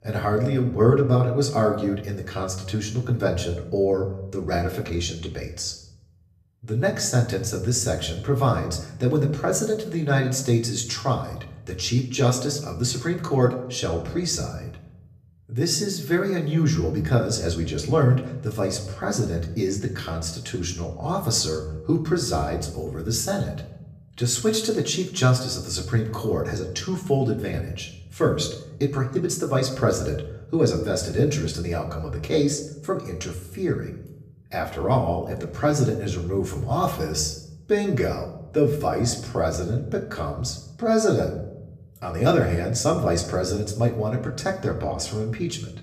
and hardly a word about it was argued in the Constitutional Convention or the ratification debates. The next sentence of this section provides that when the President of the United States is tried, the Chief Justice of the Supreme Court shall preside. This is very unusual because as we just learned, the vice President is the constitutional officer who presides over the Senate. To switch to the Chief Justice of the Supreme Court has a two-fold advantage. First, it prohibits the vice President, who has a vested interest in the outcome of the case from interfering. After all, if the president is removed from office, bingo, the vice president becomes president. On the other hand, some vice presidents might want to protect their boss from impeachment.